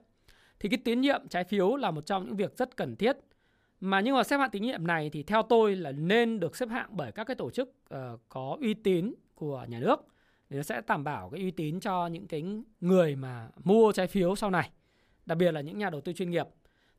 Thì cái tín nhiệm trái phiếu là một trong những việc rất cần thiết. Mà nhưng mà xếp hạng tín nhiệm này thì theo tôi là nên được xếp hạng bởi các cái tổ chức uh, có uy tín của nhà nước nó sẽ đảm bảo cái uy tín cho những cái người mà mua trái phiếu sau này đặc biệt là những nhà đầu tư chuyên nghiệp